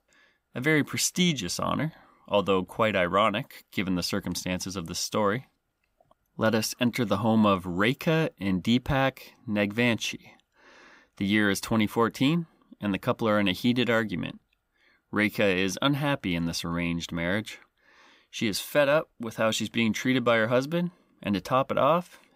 A very prestigious honor. Although quite ironic, given the circumstances of this story, let us enter the home of Reka and Deepak Negvanchi. The year is 2014, and the couple are in a heated argument. Reka is unhappy in this arranged marriage; she is fed up with how she's being treated by her husband, and to top it off,